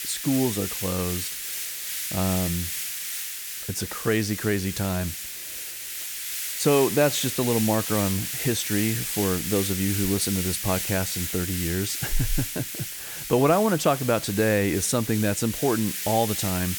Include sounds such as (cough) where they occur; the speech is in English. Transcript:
schools are closed. Um, it's a crazy, crazy time. So, that's just a little marker on history for those of you who listen to this podcast in 30 years. (laughs) but what I want to talk about today is something that's important all the time,